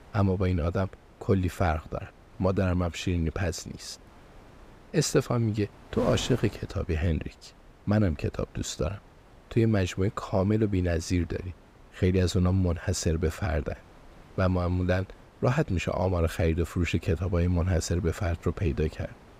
اما با این آدم کلی فرق داره مادرم هم شیرینی پز نیست استفاه میگه تو عاشق کتابی هنریک منم کتاب دوست دارم تو یه مجموعه کامل و بینظیر داری خیلی از اونا منحصر به فردن و معمولا راحت میشه آمار خرید و فروش کتابای منحصر به فرد رو پیدا کرد